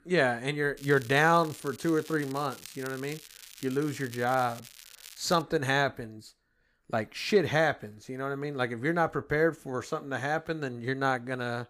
Yeah, and you're you're down for two or three months. You know what I mean? You lose your job. Something happens. Like shit happens. You know what I mean? Like if you're not prepared for something to happen, then you're not gonna